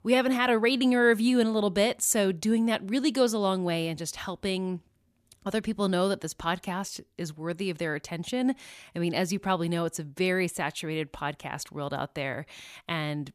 We haven't had a rating or review in a little bit, so doing that really goes a long way in just helping other people know that this podcast is worthy of their attention i mean as you probably know it's a very saturated podcast world out there and